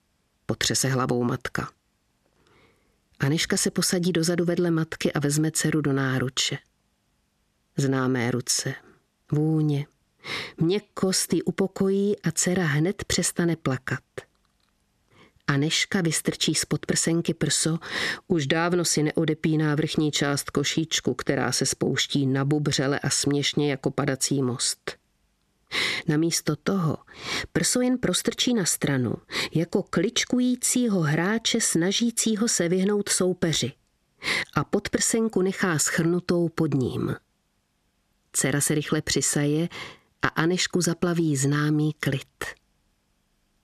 Potřese hlavou matka. Aneška se posadí dozadu vedle matky a vezme dceru do náruče. Známé ruce, vůně, měkkost ji upokojí a cera hned přestane plakat. Aneška vystrčí z podprsenky prso, už dávno si neodepíná vrchní část košíčku, která se spouští na bubřele a směšně jako padací most. Namísto toho, Prsojen prostrčí na stranu, jako kličkujícího hráče, snažícího se vyhnout soupeři, a pod prsenku nechá schrnutou pod ním. Cera se rychle přisaje a Anešku zaplaví známý klid.